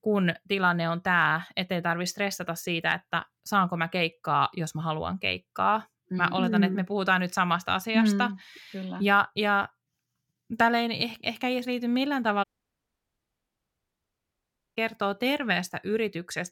kun tilanne on tämä, ettei tarvitse stressata siitä, että saanko mä keikkaa, jos mä haluan keikkaa. Mä oletan, että me puhutaan nyt samasta asiasta. Mm, kyllä. ja, ja Tälle ei ehkä ei liity millään tavalla, kertoo terveestä